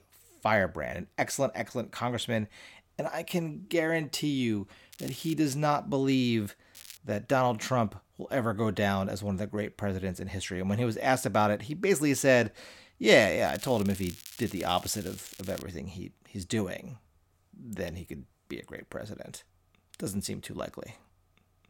firebrand, an excellent, excellent congressman. And I can guarantee you that he does not believe that Donald Trump will ever go down as one of the great presidents in history. And when he was asked about it, he basically said, Yeah, yeah, I told him if he. Did the opposite of, of everything he, he's doing, then he could be a great president. Doesn't seem too likely.